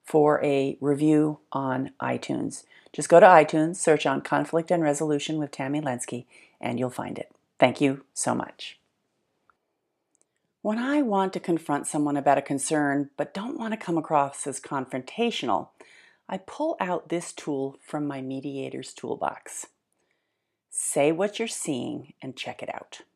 for a review on iTunes. Just go to iTunes, search on Conflict and Resolution with Tammy Lensky, and you'll find it. Thank you so much. When I want to confront someone about a concern but don't want to come across as confrontational, I pull out this tool from my mediator's toolbox. Say what you're seeing and check it out.